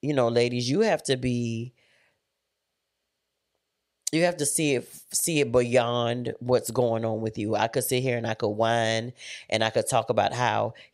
you know ladies, you have to be you have to see it, see it beyond what's going on with you i could sit here and i could whine and i could talk about how